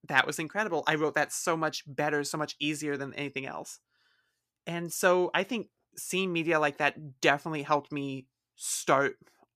that was incredible. I wrote that so much better, so much easier than anything else. And so I think seeing media like that definitely helped me start